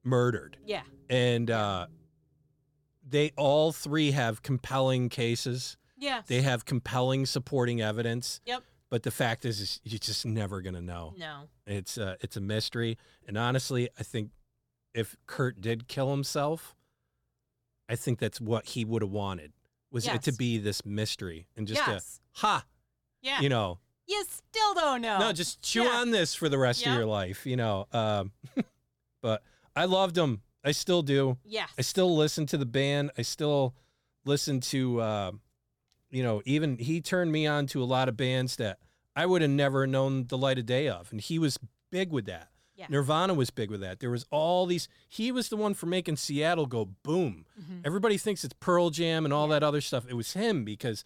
murdered. Yeah. And, yeah. uh, they all three have compelling cases. Yes. they have compelling supporting evidence. Yep, but the fact is, is you're just never gonna know. No, it's a, it's a mystery. And honestly, I think if Kurt did kill himself, I think that's what he would have wanted was yes. it to be this mystery and just to yes. ha, yeah, you know, you still don't know. No, just chew yeah. on this for the rest yep. of your life, you know. Um, but I loved him i still do yeah i still listen to the band i still listen to uh, you know even he turned me on to a lot of bands that i would have never known the light of day of and he was big with that yeah. Nirvana was big with that. There was all these. He was the one for making Seattle go boom. Mm-hmm. Everybody thinks it's Pearl Jam and all yeah. that other stuff. It was him because